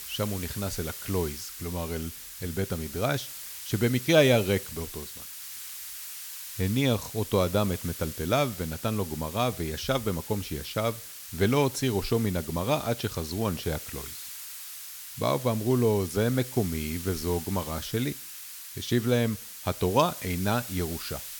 שם הוא נכנס אל הקלויז, כלומר אל, אל בית המדרש, שבמקרה היה ריק באותו זמן. הניח אותו אדם את מטלטליו ונתן לו גמרא וישב במקום שישב ולא הוציא ראשו מן הגמרא עד שחזרו אנשי הקלויז. באו ואמרו לו, זה מקומי וזו גמרא שלי. השיב להם, התורה אינה ירושה.